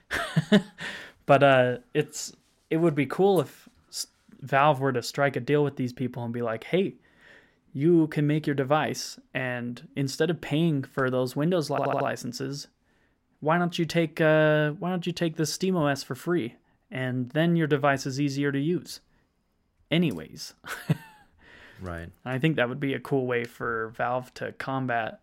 but uh, it's it would be cool if Valve were to strike a deal with these people and be like, "Hey, you can make your device, and instead of paying for those Windows licenses." Why don't you take uh why don't you take the SteamOS for free and then your device is easier to use. Anyways. right. I think that would be a cool way for Valve to combat